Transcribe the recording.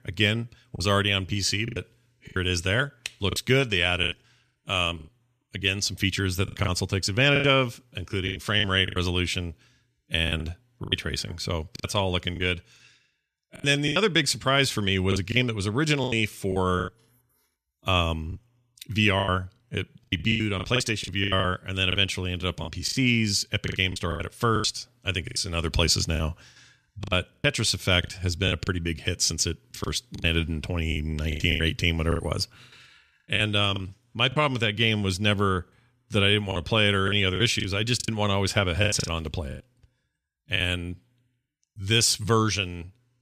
again. Was already on PC, but here it is. There looks good. They added. Um, Again, some features that the console takes advantage of, including frame rate, resolution, and ray tracing. So that's all looking good. And then the other big surprise for me was a game that was originally for um, VR. It debuted on PlayStation VR and then eventually ended up on PCs. Epic Game Store had it first. I think it's in other places now. But Tetris Effect has been a pretty big hit since it first landed in 2019 or 18, whatever it was. And, um, my problem with that game was never that i didn't want to play it or any other issues i just didn't want to always have a headset on to play it and this version